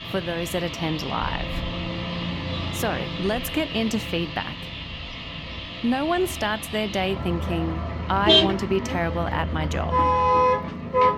for those that attend live. So let's get into feedback. No one starts their day thinking, I want to be terrible at my job.